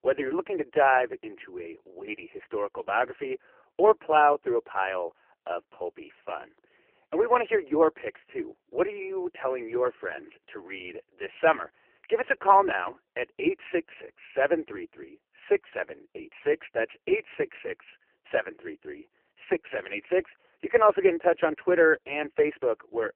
whether you're looking to dive into a weighty historical biography or plow through a pile of pulpy fun. And we want to hear your picks too. What are you telling your friends to read this summer? Give us a call now at 866 733 6786. That's 866 733 6786. You can also get in touch on Twitter and Facebook. we